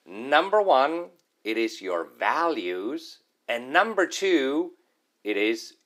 Number one, it is your values. And number two, it is